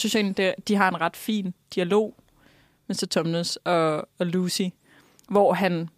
jeg egentlig, de har en ret fin dialog med Sir Thomas og, Lucy, hvor han